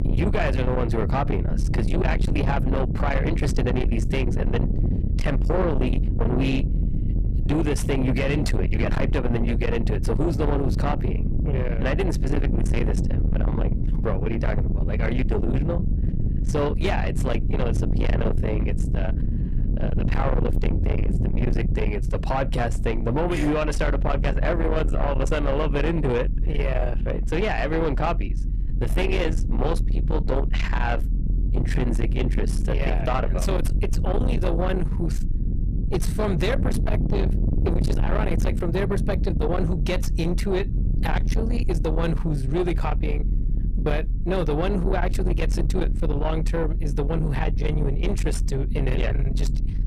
you guys are the ones who are copying us because you actually have no prior interest in any of these things and then temporally when we do this thing you get into it you get hyped up and then you get into it so who's the one who's copying yeah and i didn't specifically say this to him but i'm like bro what are you talking about like are you delusional so yeah it's like you know it's the piano thing it's the uh, the powerlifting thing it's the music thing it's the podcast thing the moment you want to start a podcast everyone's all of a sudden a little bit into it yeah right so yeah everyone copies the thing is most people don't have intrinsic interests that yeah. they've thought about and so it's it's only the one who's it's from their perspective which is ironic it's like from their perspective the one who gets into it actually is the one who's really copying but no the one who actually gets into it for the long term is the one who had genuine interest to in it yeah. and just